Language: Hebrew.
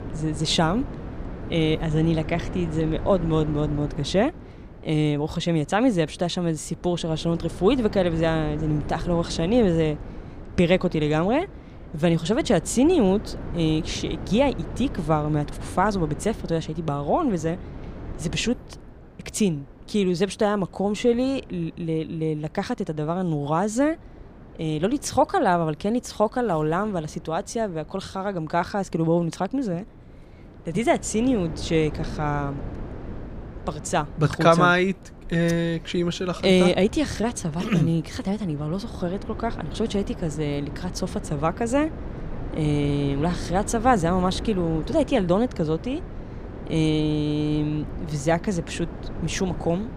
זה, זה שם. אז אני לקחתי את זה מאוד מאוד מאוד מאוד קשה. ברוך השם יצא מזה, פשוט היה שם איזה סיפור של רשלנות רפואית וכאלה, וזה נמתח לאורך שנים, וזה פירק אותי לגמרי. ואני חושבת שהציניות, כשהגיעה איתי כבר מהתקופה הזו, בבית ספר, אתה יודע, שהייתי בארון וזה, זה פשוט הקצין כאילו, זה פשוט היה המקום שלי לקחת את הדבר הנורא הזה, לא לצחוק עליו, אבל כן לצחוק על העולם ועל הסיטואציה, והכל חרא גם ככה, אז כאילו, בואו נצחק מזה. לדעתי זה הציניות שככה פרצה. בת כמה היית כשאימא שלך הייתה? הייתי אחרי הצבא, אני אגיד לך את האמת, אני כבר לא זוכרת כל כך, אני חושבת שהייתי כזה לקראת סוף הצבא כזה. אולי אחרי הצבא, זה היה ממש כאילו, אתה יודע, הייתי ילדונת כזאתי. וזה היה כזה פשוט משום מקום,